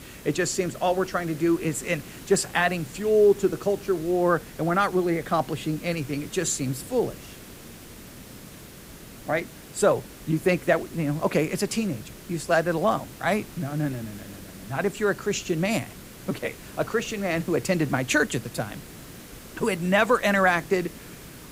It just seems all we're trying to do is in just adding fuel to the culture war, and we're not really accomplishing anything. It just seems foolish. Right? So you think that, you know, okay, it's a teenager. You just let it alone, right? No, no, no, no, no, no, no, no. Not if you're a Christian man, okay? A Christian man who attended my church at the time, who had never interacted